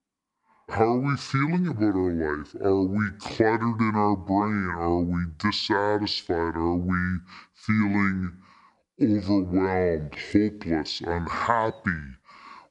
how are we feeling about our life are we cluttered in our brain are we dissatisfied are we feeling overwhelmed hopeless unhappy